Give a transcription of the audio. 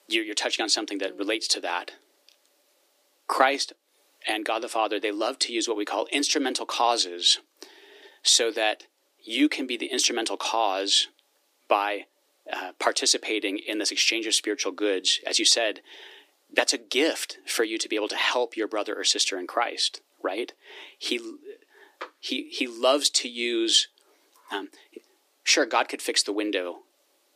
you're touching on something that relates to that. Christ and God the Father, they love to use what we call instrumental causes so that you can be the instrumental cause by uh, participating in this exchange of spiritual goods. As you said, that's a gift for you to be able to help your brother or sister in Christ, right? He, he, he loves to use, um, sure, God could fix the window